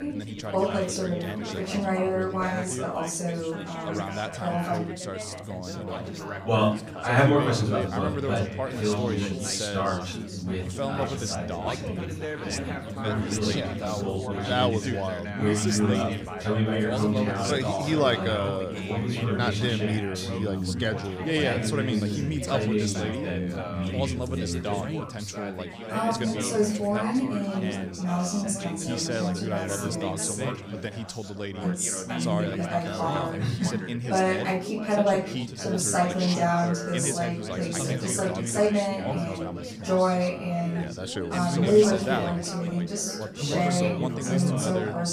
and then he tried to get back with her again, and she's like, No, I'm, I'm really done with you. Around that time, COVID starts going. You know. So he basically, I remember there was a part in the story that he says he fell in love with this dog. Like this, he met this lady. Yeah, that was that he, was dude, wild. Meets this lady, falls in love with this. But dog. He, he like uh like not didn't meet her. He like scheduled. Yeah, to- yeah, that's what I mean. Like he meets up with this lady. Yeah, yeah, yeah. He falls in love with this dog. Potential like is gonna be his potential pet. And he said like, dude, I love this dog so much. But then he told the lady, sorry, like it's not gonna work out. And he said in his head. He told her, like, she, or in his head, he's like, I can't take this dog because you don't know that I'm going to kill myself. Yeah, that shit was. And so when he sure said that, bomb. like, it's like, what the fuck? So one thing leads to another.